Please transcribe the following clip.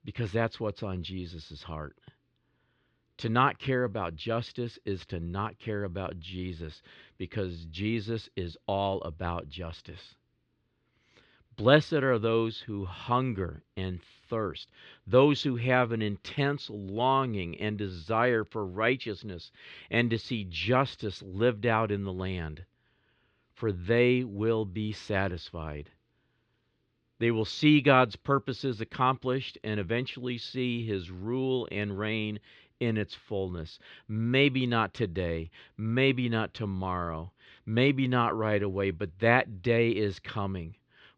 because that's what's on Jesus' heart. To not care about justice is to not care about Jesus because Jesus is all about justice. Blessed are those who hunger and thirst. Thirst, those who have an intense longing and desire for righteousness and to see justice lived out in the land, for they will be satisfied. They will see God's purposes accomplished and eventually see His rule and reign in its fullness. Maybe not today, maybe not tomorrow, maybe not right away, but that day is coming.